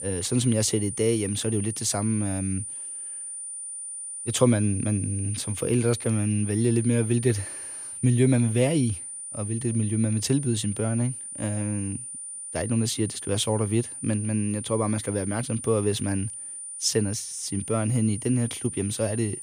sådan som jeg ser det i dag, jamen, så er det jo lidt det samme. Øh, jeg tror, man, man som forældre skal man vælge lidt mere hvilket miljø, man vil være i og hvilket miljø, man vil tilbyde sine børn. Ikke? Uh, der er ikke nogen, der siger, at det skal være sort og hvidt, men, men jeg tror bare, at man skal være opmærksom på, at hvis man sender sine børn hen i den her klub, jamen, så er det